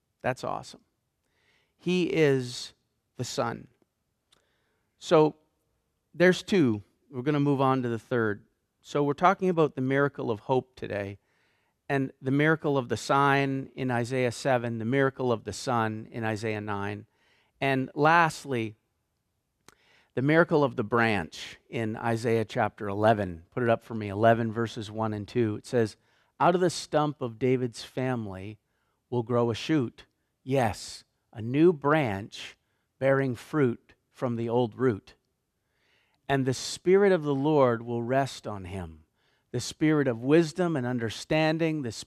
That's awesome. He is. The sun. So there's two. We're going to move on to the third. So we're talking about the miracle of hope today and the miracle of the sign in Isaiah 7, the miracle of the sun in Isaiah 9, and lastly, the miracle of the branch in Isaiah chapter 11. Put it up for me 11 verses 1 and 2. It says, Out of the stump of David's family will grow a shoot. Yes, a new branch. Bearing fruit from the old root. And the Spirit of the Lord will rest on him the Spirit of wisdom and understanding, the